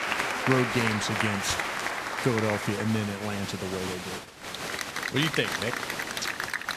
road games against philadelphia and then atlanta the way they did what do you think, Mick?